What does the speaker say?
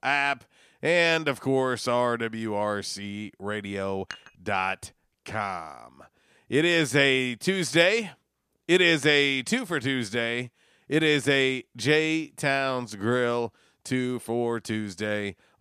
app, and of course RWRCRadio.com. It is a Tuesday. It is a two for Tuesday. It is a J town's grill two for Tuesday